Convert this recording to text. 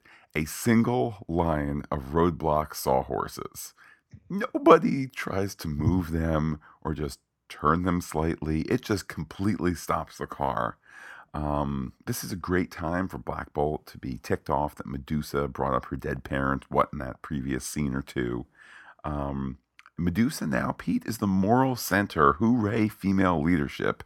A single line of roadblock sawhorses. Nobody tries to move them or just turn them slightly, it just completely stops the car. Um, this is a great time for Black Bolt to be ticked off that Medusa brought up her dead parent, what in that previous scene or two. Um, Medusa now, Pete, is the moral center. Hooray, female leadership.